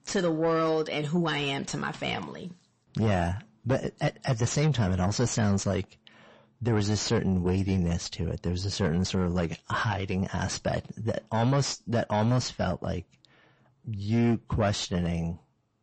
to the world and who I am to my family. Yeah. But at at the same time it also sounds like there was a certain weightiness to it. There was a certain sort of like hiding aspect that almost that almost felt like you questioning